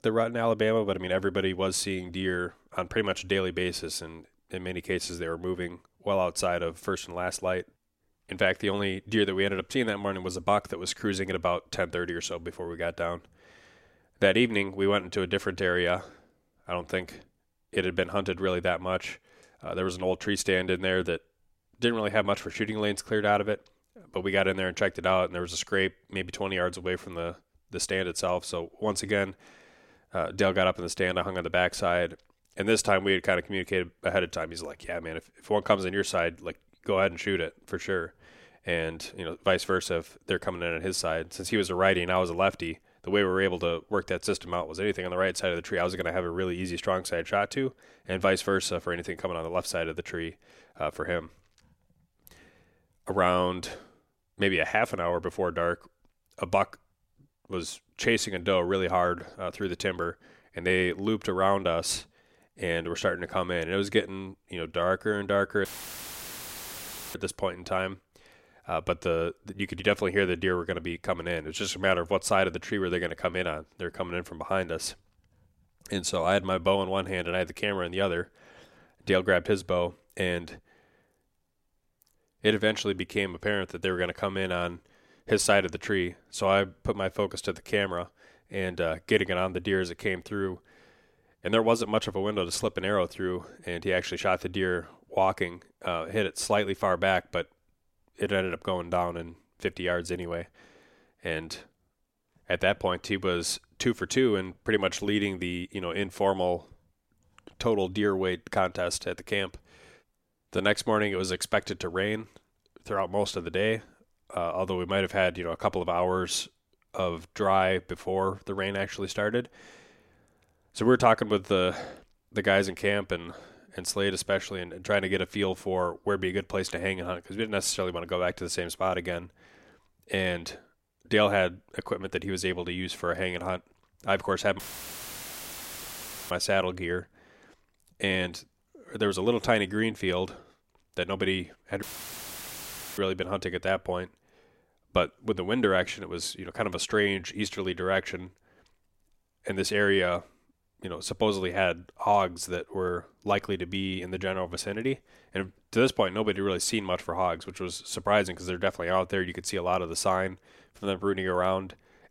the rut in Alabama, but I mean everybody was seeing deer on pretty much a daily basis and in many cases they were moving well outside of first and last light. In fact, the only deer that we ended up seeing that morning was a buck that was cruising at about 10:30 or so before we got down. That evening, we went into a different area. I don't think it had been hunted really that much. Uh, there was an old tree stand in there that didn't really have much for shooting lanes cleared out of it but we got in there and checked it out and there was a scrape maybe 20 yards away from the, the stand itself so once again uh, dale got up in the stand i hung on the backside and this time we had kind of communicated ahead of time he's like yeah man if, if one comes in your side like go ahead and shoot it for sure and you know vice versa if they're coming in on his side since he was a righty and i was a lefty the way we were able to work that system out was anything on the right side of the tree i was going to have a really easy strong side shot to and vice versa for anything coming on the left side of the tree uh, for him around maybe a half an hour before dark a buck was chasing a doe really hard uh, through the timber and they looped around us and were starting to come in and it was getting you know darker and darker at this point in time uh, but the, the you could definitely hear the deer were going to be coming in. It's just a matter of what side of the tree were they going to come in on. They're coming in from behind us, and so I had my bow in one hand and I had the camera in the other. Dale grabbed his bow, and it eventually became apparent that they were going to come in on his side of the tree. So I put my focus to the camera and uh, getting it on the deer as it came through, and there wasn't much of a window to slip an arrow through. And he actually shot the deer walking, uh, hit it slightly far back, but. It ended up going down in fifty yards anyway, and at that point he was two for two and pretty much leading the you know informal total deer weight contest at the camp. The next morning it was expected to rain throughout most of the day, uh, although we might have had you know a couple of hours of dry before the rain actually started. So we were talking with the the guys in camp and. And Slade especially, and trying to get a feel for where'd be a good place to hang and hunt, because we didn't necessarily want to go back to the same spot again. And Dale had equipment that he was able to use for a hang and hunt. I, of course, had my saddle gear. And there was a little tiny green field that nobody had really been hunting at that point. But with the wind direction, it was you know kind of a strange easterly direction, and this area. You know, supposedly had hogs that were likely to be in the general vicinity, and to this point, nobody really seen much for hogs, which was surprising because they're definitely out there. You could see a lot of the sign from them rooting around,